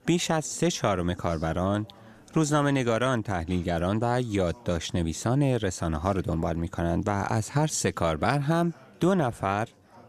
بیش از سه چهارم کاربران روزنامه نگاران، تحلیلگران و یادداشت نویسان رسانه ها رو دنبال می کنند و از هر سه کاربر هم دو نفر